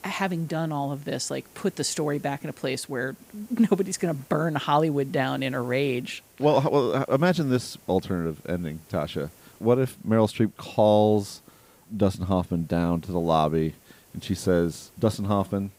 having done all of this, like put the story back in a place where nobody's going to burn Hollywood down in a rage? Well, well, imagine this alternative ending, Tasha. What if Meryl Streep calls. Dustin Hoffman down to the lobby, and she says, "Dustin Hoffman,